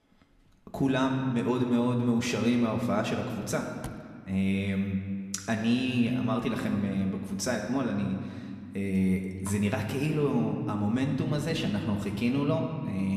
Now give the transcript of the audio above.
כולם מאוד מאוד מאושרים מההופעה של הקבוצה. Uh, אני אמרתי לכם uh, בקבוצה אתמול, אני... זה נראה כאילו המומנטום הזה שאנחנו חיכינו לו